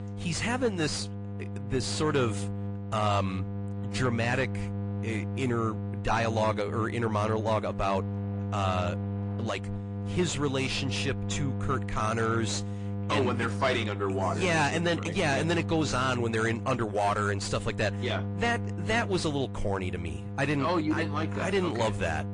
he's having this this sort of um, dramatic uh, inner dialogue or inner monologue about uh, like his relationship to Kurt Connors. Oh, and when they're it, fighting underwater. Yeah, and then right? yeah, yeah, and then it goes on when they're in underwater and stuff like that. Yeah, that that was a little corny to me. I didn't. Oh, you I, didn't like that? I didn't okay. love that.